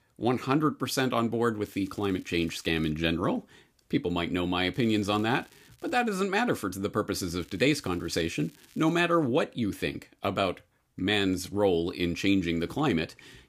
100% on board with the climate change scam in general. People might know my opinions on that. But that doesn't matter for the purposes of today's conversation. No matter what you think about man's role in changing the climate,